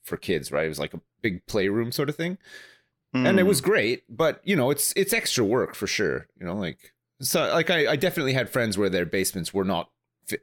for kids, right? It was like a big playroom sort of thing, mm. and it was great. But you know, it's it's extra work for sure. You know, like so like I I definitely had friends where their basements were not f-